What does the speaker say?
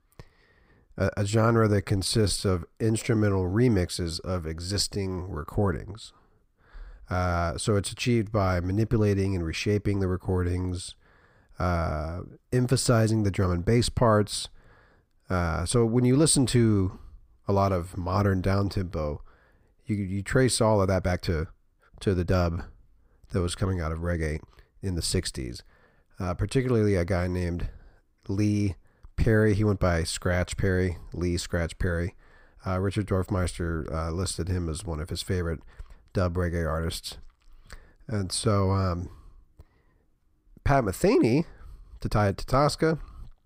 a, a genre that consists of instrumental remixes of existing recordings. Uh, so it's achieved by manipulating and reshaping the recordings uh emphasizing the drum and bass parts. Uh, so when you listen to a lot of modern down tempo, you you trace all of that back to to the dub that was coming out of reggae in the sixties. Uh, particularly a guy named Lee Perry. He went by Scratch Perry, Lee Scratch Perry. Uh, Richard Dorfmeister uh, listed him as one of his favorite dub reggae artists. And so um Pat Metheny, to tie it to Tosca,